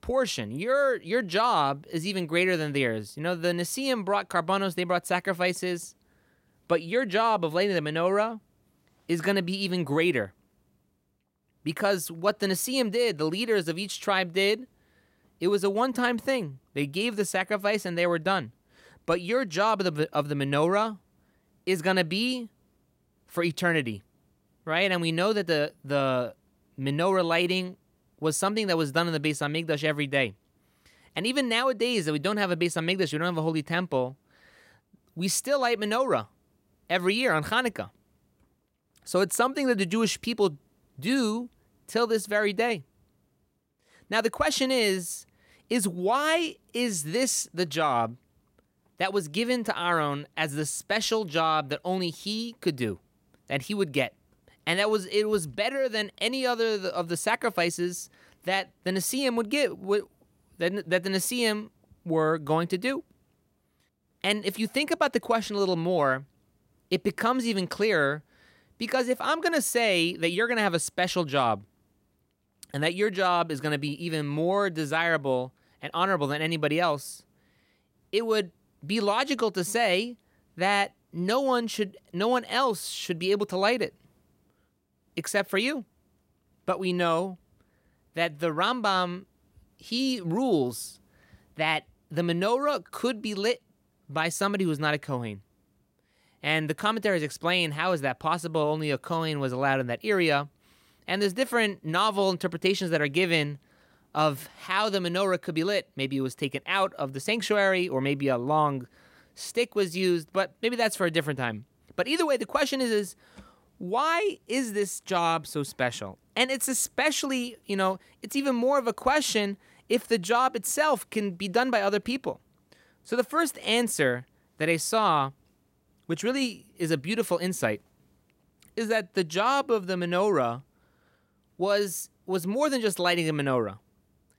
portion your your job is even greater than theirs. You know the Nasiim brought carbonos, they brought sacrifices but your job of lighting the menorah is going to be even greater. Because what the Naseem did, the leaders of each tribe did, it was a one time thing. They gave the sacrifice and they were done. But your job of the, of the menorah is going to be for eternity, right? And we know that the, the menorah lighting was something that was done in the base on every day. And even nowadays, that we don't have a base on we don't have a holy temple, we still light menorah every year on hanukkah so it's something that the jewish people do till this very day now the question is is why is this the job that was given to aaron as the special job that only he could do that he would get and that was, it was better than any other of the sacrifices that the nissim would get that the nissim were going to do and if you think about the question a little more it becomes even clearer because if i'm going to say that you're going to have a special job and that your job is going to be even more desirable and honorable than anybody else it would be logical to say that no one, should, no one else should be able to light it except for you but we know that the rambam he rules that the menorah could be lit by somebody who is not a kohen and the commentaries explain how is that possible? Only a coin was allowed in that area. And there's different novel interpretations that are given of how the menorah could be lit. Maybe it was taken out of the sanctuary, or maybe a long stick was used, but maybe that's for a different time. But either way, the question is, is why is this job so special? And it's especially, you know, it's even more of a question if the job itself can be done by other people. So the first answer that I saw. Which really is a beautiful insight, is that the job of the menorah was, was more than just lighting the menorah.